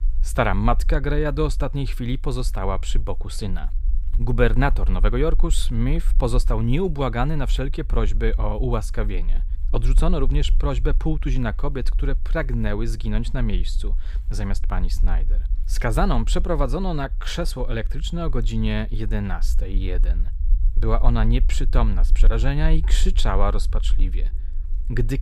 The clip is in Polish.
Stara matka Greya do ostatniej chwili pozostała przy boku syna. Gubernator Nowego Jorku Smith pozostał nieubłagany na wszelkie prośby o ułaskawienie. Odrzucono również prośbę półtuzina kobiet, które pragnęły zginąć na miejscu zamiast pani Snyder. Skazaną przeprowadzono na krzesło elektryczne o godzinie 11.01. Była ona nieprzytomna z przerażenia i krzyczała rozpaczliwie. Gdy